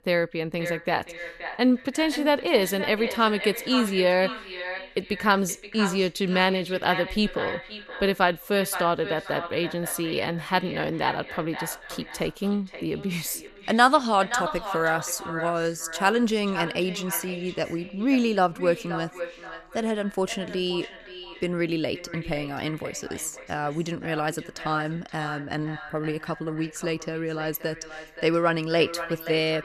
therapy and things like that?" And potentially that is. And every time it gets easier, it becomes easier to manage with other people. But if I'd first started at that agency and hadn't known that, I'd probably just keep taking the abuse. Another hard topic for us was challenging an agency that we'd really loved working with that had unfortunately been really late in paying our invoices uh, we didn't realise at the time um, and probably a couple of weeks later realised that they were running late with their